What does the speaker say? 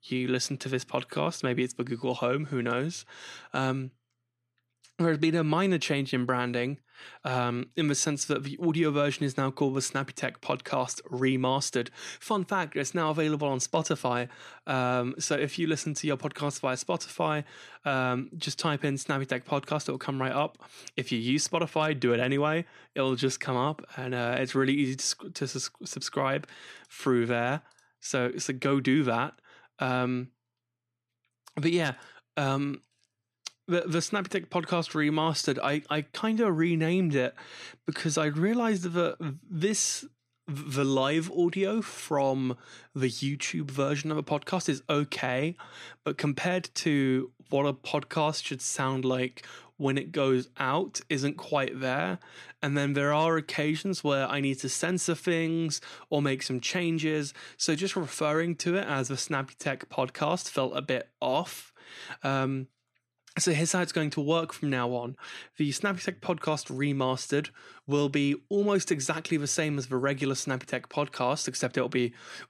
you listen to this podcast. Maybe it's for Google Home. Who knows. Um, there's been a minor change in branding um, in the sense that the audio version is now called the Snappy Tech Podcast Remastered. Fun fact it's now available on Spotify. Um, so if you listen to your podcast via Spotify, um, just type in Snappy Tech Podcast, it'll come right up. If you use Spotify, do it anyway. It'll just come up, and uh, it's really easy to, to sus- subscribe through there. So, so go do that. Um, but yeah. Um, the the Snappy tech podcast remastered i I kinda renamed it because I realized that the, this the live audio from the YouTube version of a podcast is okay, but compared to what a podcast should sound like when it goes out isn't quite there, and then there are occasions where I need to censor things or make some changes so just referring to it as the snappy tech podcast felt a bit off um so here's how it's going to work from now on. The Snappy Tech Podcast remastered will be almost exactly the same as the regular Snappy Tech podcast, except it'll be